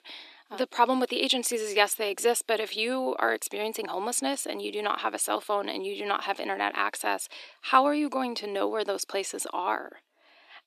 the problem with the agencies is yes, they exist, but if you are experiencing homelessness and you do not have a cell phone and you do not have internet access, how are you going to know where those places are?